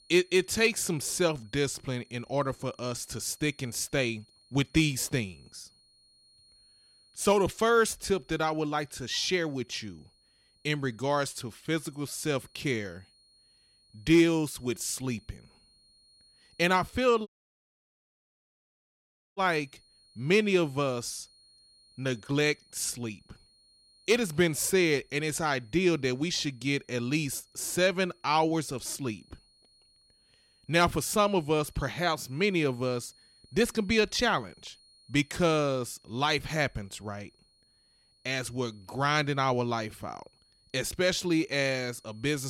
it, it takes some self discipline in order for us to stick and stay with these things. So, the first tip that I would like to share with you in regards to physical self care deals with sleeping. And I feel like many of us neglect sleep. It has been said and it's ideal that we should get at least seven hours of sleep. Now, for some of us, perhaps many of us, this can be a challenge because life happens, right? as we're grinding our life out especially as a